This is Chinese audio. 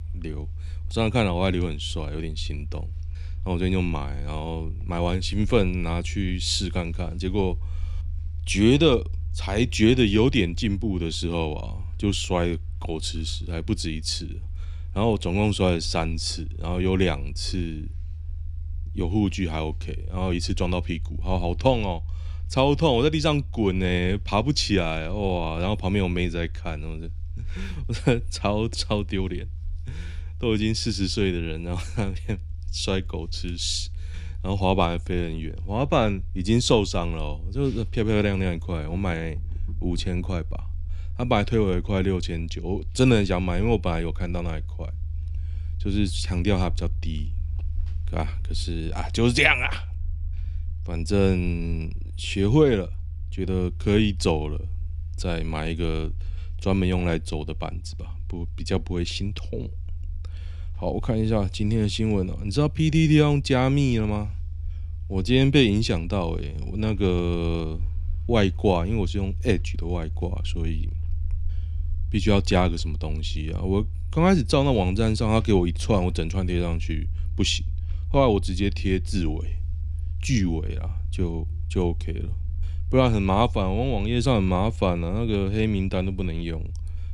留。我上次看老我还留很帅，有点心动。然后我最近就买，然后买完兴奋拿去试看看，结果觉得才觉得有点进步的时候啊，就摔狗吃屎，还不止一次。然后我总共摔了三次，然后有两次有护具还 OK，然后一次撞到屁股，好好痛哦，超痛！我在地上滚呢，爬不起来哇！然后旁边有妹子在看，然后我,就我就超超丢脸，都已经四十岁的人，然后在那边摔狗吃屎，然后滑板还飞得很远，滑板已经受伤了、哦，就漂漂亮亮一块，我买五千块吧。他本退推 6900, 我一块六千九，真的很想买，因为我本来有看到那一块，就是强调它比较低，啊，可是啊，就是这样啊，反正学会了，觉得可以走了，再买一个专门用来走的板子吧，不比较不会心痛。好，我看一下今天的新闻哦、喔，你知道 PDD 用加密了吗？我今天被影响到、欸，诶，我那个外挂，因为我是用 Edge 的外挂，所以。必须要加个什么东西啊！我刚开始照那网站上，他给我一串，我整串贴上去不行。后来我直接贴字尾、句尾啊，就就 OK 了，不然很麻烦。我网页上很麻烦啊，那个黑名单都不能用